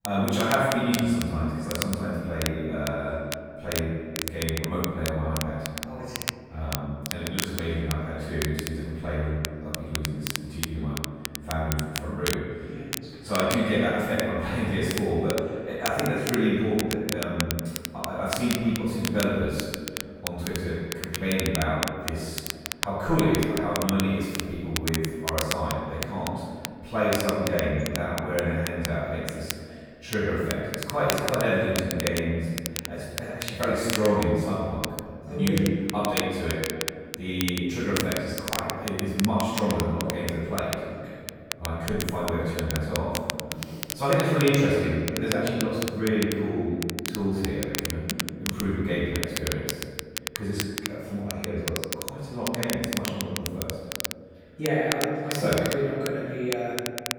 which I have been using sometimes because I sometimes play uh, play the game remote play on my iPad. Oh, I see. Um, and it looks amazing on the iPad too, and it just means I can play when other people are using the, the TV in my family f- front room. Yeah, that's good. So I do get that effect when I'm playing the S4, but I, I think that's really important. That um, I, I've seen people, I've seen developers on Twitter complaining about this, how cool it is, but how annoying it is for people with RSI that they can't play some games without wearing their hands out against this trigger effect, and it's quite, it's quite evident in games. It's actually very strong in Cyberpunk. The oh, new really? update to it, the trigger effect is quite is much stronger than a lot of games I've played. Okay, and I couldn't find a way of turning that off. Mm. So I think that's really interesting. That there's actually lots of really cool tools here that can mm. improve your gameplay experience. Because it's from what I hear as well, it's quite a long game. It's much longer than the first. Yeah, I, I so, think we're not going to be